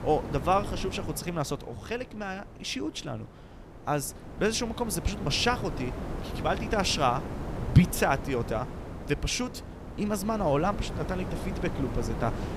או דבר חשוב שאנחנו צריכים לעשות, או חלק מהאישיות שלנו. אז באיזשהו מקום זה פשוט משך אותי, כי קיבלתי את ההשראה, ביצעתי אותה, ופשוט, עם הזמן העולם פשוט נתן לי את הפידבק לופ הזה, את ה...